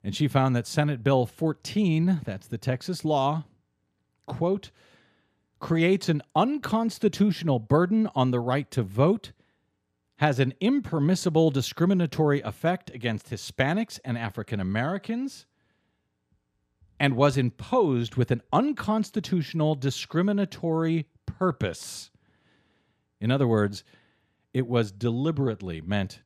and she found that Senate Bill 14, that's the Texas law, quote, Creates an unconstitutional burden on the right to vote, has an impermissible discriminatory effect against Hispanics and African Americans, and was imposed with an unconstitutional discriminatory purpose. In other words, it was deliberately meant